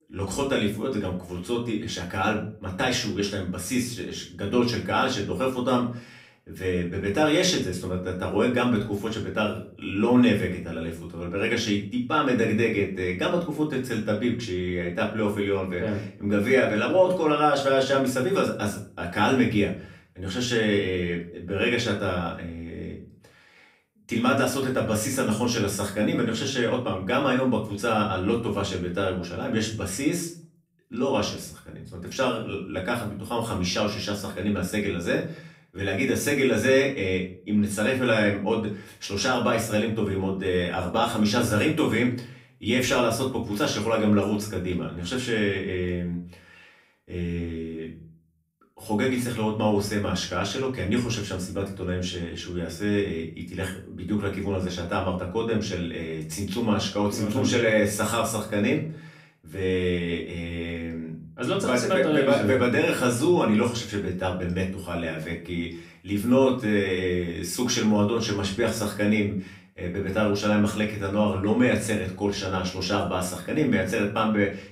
של... אה, אליפויות, זה גם קבוצות שהקהל, מתישהו יש להם בסיס ש... גדול של קהל שדוחף אותם. ובביתר יש את זה, זאת אומרת, אתה רואה גם בתקופות שביתר לא נאבקת על אליפות, אבל ברגע שהיא טיפה מדגדגת, גם בתקופות אצל טביב, כשהיא הייתה פלייאוף עליון, כן. עם גביע, ולמרות כל הרעש והיה שם מסביב, אז, אז הקהל מגיע. אני חושב שברגע שאתה תלמד לעשות את הבסיס הנכון של השחקנים, ואני חושב שעוד פעם, גם היום בקבוצה הלא טובה של ביתר ירושלים יש בסיס לא רע של שחקנים. זאת אומרת, אפשר לקחת מתוכם חמישה או שישה שחקנים מהסגל הזה, ולהגיד, הסגל הזה, אם נצרף אליהם עוד שלושה-ארבעה ישראלים טובים, עוד ארבעה-חמישה זרים טובים, יהיה אפשר לעשות פה קבוצה שיכולה גם לרוץ קדימה. אני חושב ש... חוגג יצטרך לראות מה הוא עושה מההשקעה שלו, כי אני חושב שהמסיבת עיתונאים ש... שהוא יעשה, אה, היא תלך בדיוק לכיוון הזה שאתה אמרת קודם, של אה, צמצום ההשקעות, צמצום ואתם... של אה, שכר שחקנים. ו... אה, אז לא צריך לספר ו- את הלווי הזה. ו- ובדרך הזו, אני לא חושב שביתר באמת תוכל להיאבק, כי לבנות אה, סוג של מועדון שמשביח שחקנים אה, בביתר ירושלים, מחלקת הנוער, לא מייצרת כל שנה שלושה-ארבעה שחקנים, מייצרת פעם